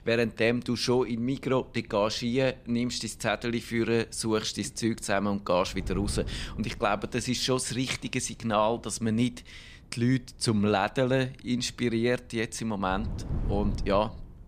während du schon in Mikro die gehst du rein, nimmst dein Zettel, suchst dein Zeug zusammen und gehst wieder raus. Und ich glaube, es ist schon das richtige Signal, dass man nicht die Leute zum Lädeln inspiriert, jetzt im Moment. Und ja,